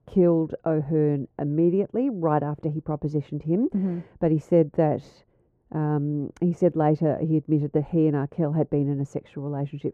killed O'Hearn immediately right after he propositioned him. Mm-hmm. But he said that um, he said later he admitted that he and Arkel had been in a sexual